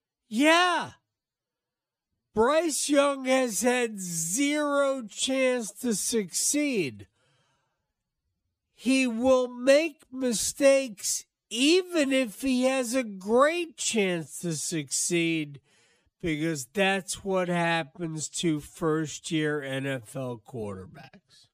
yeah Bryce Young has had zero chance to succeed. He will make mistakes even if he has a great chance to succeed because that's what happens to first year NFL quarterbacks.